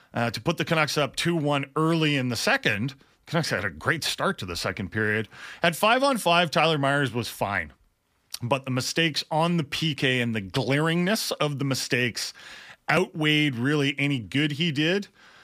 Uh, to put the Canucks up 2 1 early in the second, Canucks had a great start to the second period. At five on five, Tyler Myers was fine. But the mistakes on the PK and the glaringness of the mistakes outweighed really any good he did.